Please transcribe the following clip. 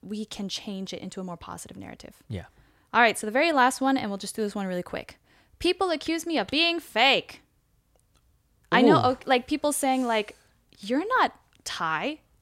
we can change it into a more positive narrative yeah all right so the very last one and we'll just do this one really quick people accuse me of being fake Ooh. i know like people saying like you're not thai